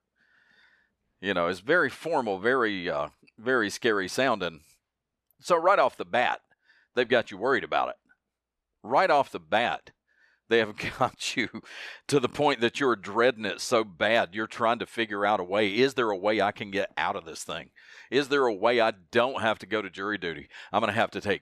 You know, it's very formal, very, uh, very scary sounding. So right off the bat, they've got you worried about it. Right off the bat. They have got you to the point that you're dreading it so bad. You're trying to figure out a way. Is there a way I can get out of this thing? Is there a way I don't have to go to jury duty? I'm going to have to